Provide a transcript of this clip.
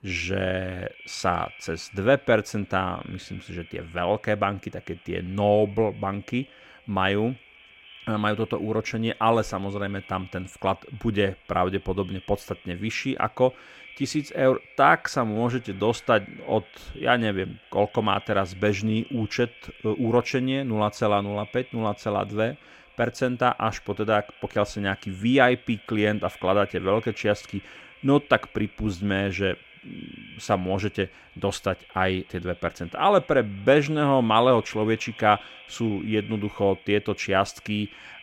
že sa cez 2%, myslím si, že tie veľké banky, také tie noble banky majú, majú toto úročenie, ale samozrejme tam ten vklad bude pravdepodobne podstatne vyšší ako 1000 eur, tak sa môžete dostať od, ja neviem, koľko má teraz bežný účet úročenie, 0,05, 0,2 až poteda pokiaľ sa nejaký VIP klient a vkladáte veľké čiastky, no tak pripústme, že sa môžete dostať aj tie 2%. Ale pre bežného malého človečika sú jednoducho tieto čiastky,